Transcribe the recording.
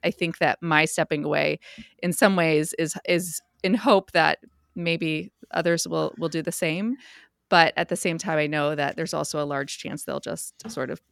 I think that my stepping away in some ways is is in hope that maybe others will will do the same. But at the same time, I know that there's also a large chance they'll just sort of